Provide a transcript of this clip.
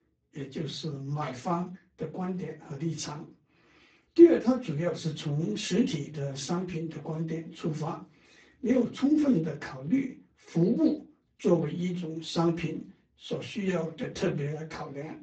，也就是买方的观点和立场。第二，它主要是从实体的商品的观点出发。没有充分的考虑服务作为一种商品所需要的特别的考量